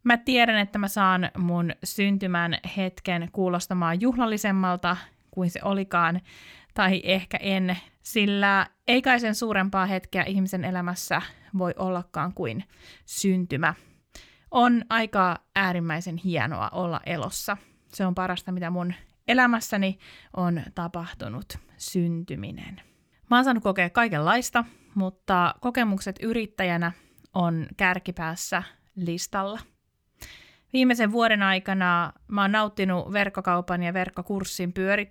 Mä tiedän, että mä saan mun syntymän hetken kuulostamaan juhlallisemmalta kuin se olikaan, tai ehkä en, sillä ei kai sen suurempaa hetkeä ihmisen elämässä voi ollakaan kuin syntymä. On aika äärimmäisen hienoa olla elossa se on parasta, mitä mun elämässäni on tapahtunut syntyminen. Mä oon saanut kokea kaikenlaista, mutta kokemukset yrittäjänä on kärkipäässä listalla. Viimeisen vuoden aikana mä oon nauttinut verkkokaupan ja verkkokurssin